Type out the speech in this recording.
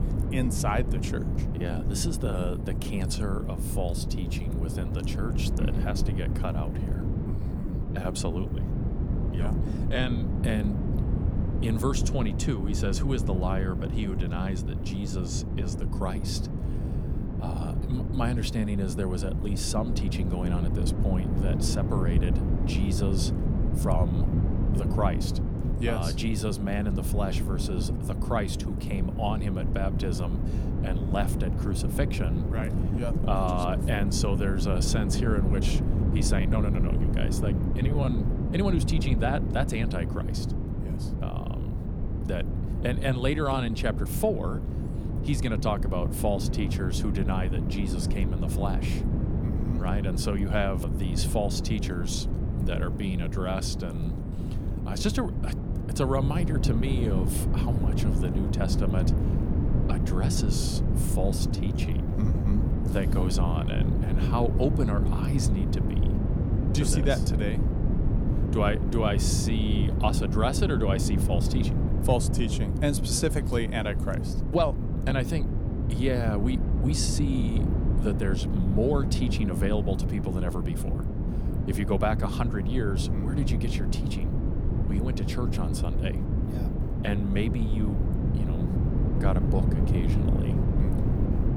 inside the church. Yeah, this is the the cancer of false teaching within the church that mm-hmm. has to get cut out here. Mm-hmm. Absolutely. Yeah. yeah, and and. In verse twenty-two, he says, "Who is the liar, but he who denies that Jesus is the Christ?" Uh, m- my understanding is there was at least some teaching going on at this point that separated Jesus from the Christ. Yes, uh, Jesus, man in the flesh, versus the Christ who came on him at baptism and left at crucifixion. Right. Yep. Uh, and that. so there's a sense here in which he's saying, "No, no, no, no, you guys, like anyone, anyone who's teaching that, that's antichrist." Yes. Um, that and and later on in chapter four, he's going to talk about false teachers who deny that Jesus came in the flesh, mm-hmm. right? And so you have these false teachers that are being addressed, and uh, it's just a it's a reminder to me of how much of the New Testament addresses false teaching mm-hmm. that goes on, and and how open our eyes need to be. Do to you this. see that today? do I Do I see us address it, or do I see false teaching? False teaching and specifically antichrist? well, and I think yeah we we see that there's more teaching available to people than ever before. If you go back hundred years, mm-hmm. where did you get your teaching? Well, you went to church on Sunday, yeah, and maybe you you know got a book occasionally. Mm-hmm.